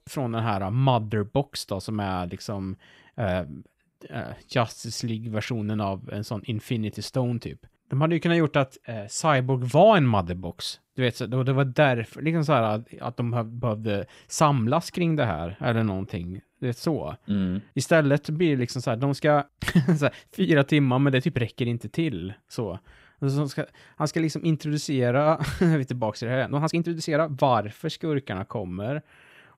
från den här uh, Motherbox då, som är liksom uh, uh, Justice League-versionen av en sån infinity stone typ. De hade ju kunnat gjort att eh, Cyborg var en motherbox, du vet, så det var därför, liksom såhär, att, att de behövde samlas kring det här, eller någonting. du vet så. Mm. Istället blir det liksom såhär, de ska, såhär, fyra timmar, men det typ räcker inte till. Så. Ska, han ska liksom introducera, nu vi det här de, han ska introducera varför skurkarna kommer,